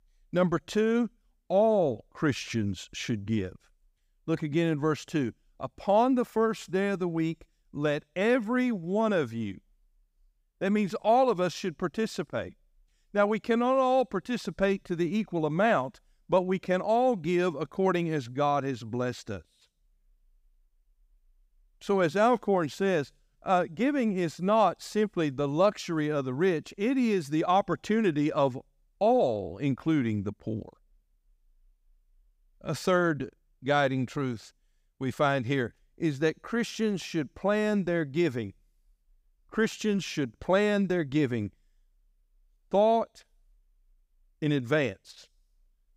Number two, all Christians should give. Look again in verse two. Upon the first day of the week let every one of you that means all of us should participate now we cannot all participate to the equal amount but we can all give according as God has blessed us so as alcorn says uh, giving is not simply the luxury of the rich it is the opportunity of all including the poor a third guiding truth we find here is that christians should plan their giving christians should plan their giving thought in advance